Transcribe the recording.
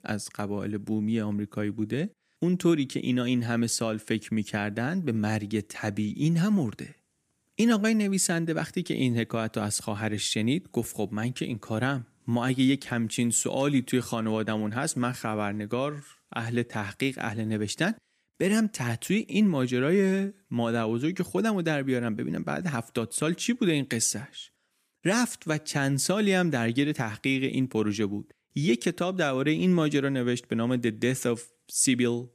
از قبائل بومی آمریکایی بوده اونطوری که اینا این همه سال فکر میکردن به مرگ طبیعی نمرده این آقای نویسنده وقتی که این حکایت رو از خواهرش شنید گفت خب من که این کارم ما اگه یه کمچین سوالی توی خانوادمون هست من خبرنگار اهل تحقیق اهل نوشتن برم تحتوی این ماجرای مادر بزرگ که خودم رو در بیارم ببینم بعد هفتاد سال چی بوده این قصهش رفت و چند سالی هم درگیر تحقیق این پروژه بود یه کتاب درباره این ماجرا نوشت به نام The Death of Sibyl